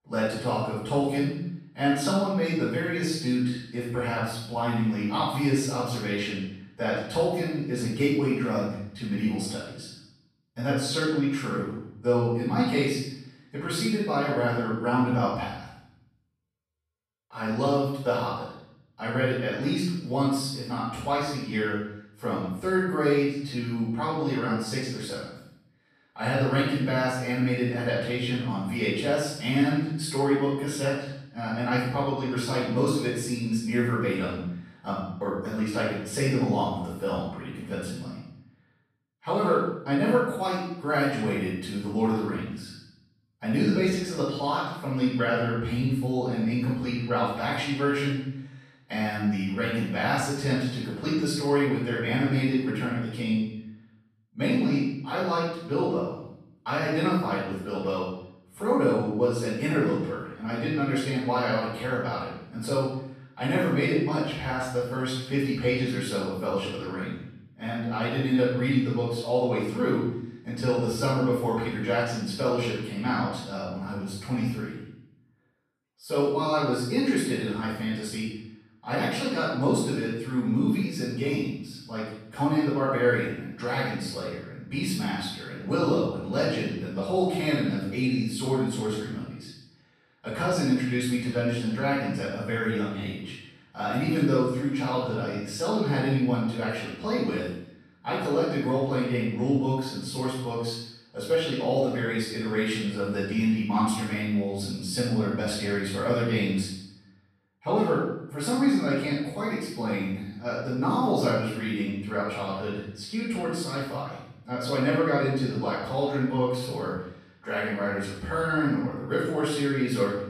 led to talk of Tolkien, and someone made the very astute, if perhaps blindingly obvious, observation that Tolkien is a gateway drug to medieval studies. And that's certainly true, though in my case, it proceeded by a rather roundabout path. I loved The Hobbit. I read it at least once, if not twice a year, from third grade to probably around sixth or seventh. I had the Rankin Bass animated adaptation on VHS and storybook cassette, uh, and I could probably recite most of its scenes near verbatim, um, or at least I could say them along with the film pretty convincingly. However, I never quite graduated to The Lord of the Rings. I knew the basics of the plot from the rather painful and incomplete Ralph Bakshi version, and the Rankin Bass attempt to complete the story with their animated Return of the King, mainly. I liked Bilbo. I identified with Bilbo. Frodo was an interloper, and I didn't understand why I ought to care about him, and so I never made it much past the first 50 pages or so of Fellowship of the Ring. And I didn't end up reading the books all the way through until the summer before Peter Jackson's Fellowship came out uh, when I was 23. So while I was interested in high fantasy, I actually got most of it through movies and games, like conan the barbarian and dragon slayer and beastmaster and willow and legend and the whole canon of eighties sword and sorcery movies. a cousin introduced me to dungeons and dragons at a very young age uh, and even though through childhood i seldom had anyone to actually play with i collected role playing game rule books and source books especially all the various iterations of the d and d monster manuals and similar bestiaries for other games however. For some reason that I can't quite explain, uh, the novels I was reading throughout childhood skewed towards sci-fi. Uh, so I never got into the Black Cauldron books or Dragon Riders of Pern or the Rift War series or